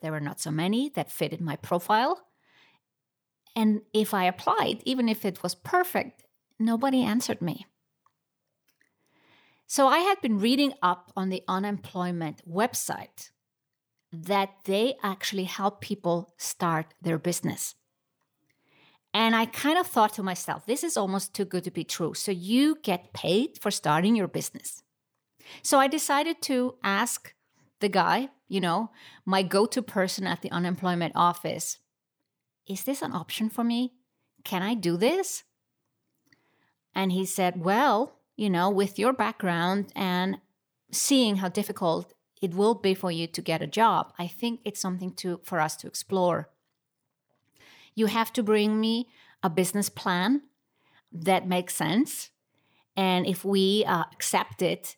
There were not so many that fitted my profile. And if I applied, even if it was perfect, nobody answered me. So I had been reading up on the unemployment website that they actually help people start their business. And I kind of thought to myself, this is almost too good to be true. So you get paid for starting your business. So I decided to ask the guy, you know, my go-to person at the unemployment office. Is this an option for me? Can I do this? And he said, "Well, you know, with your background and seeing how difficult it will be for you to get a job, I think it's something to for us to explore." You have to bring me a business plan that makes sense. And if we uh, accept it,